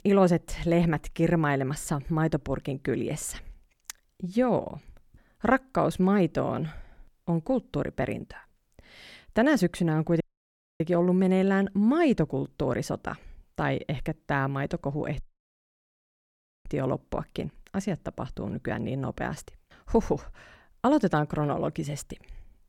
iloiset lehmät kirmailemassa maitopurkin kyljessä. Joo, rakkaus maitoon on kulttuuriperintöä. Tänä syksynä on kuitenkin ollut meneillään maitokulttuurisota, tai ehkä tämä maitokohu ehti jo loppuakin. Asiat tapahtuu nykyään niin nopeasti. Huhhuh, aloitetaan kronologisesti.